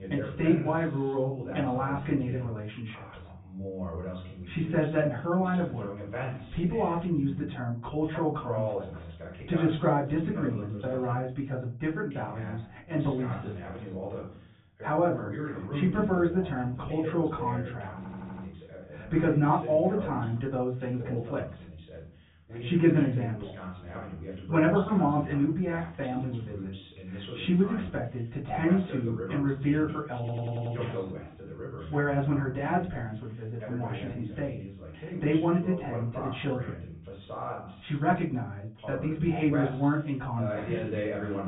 and statewide rural and Alaska Native relationships. She says that in her line of work, people often use the term cultural conflicts to describe disagreements that arise because of different values and belief systems. However, she prefers the term cultural contrasts because not all the time do those things conflict. She gives an example. Whenever her mom's Inupiaq family would visit, she was expected to tend to and revere her elders. Whereas when her dad's parents would visit from Washington State, they wanted to tend to the children. She recognized that these behaviors weren't in conflict.